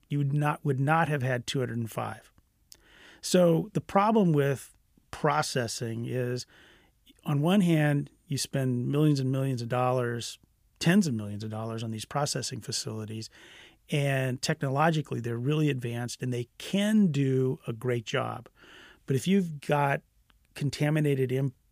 you would not would not have had 205 so the problem with processing is on one hand you spend millions and millions of dollars tens of millions of dollars on these processing facilities and technologically they're really advanced and they can do a great job but if you've got contaminated in,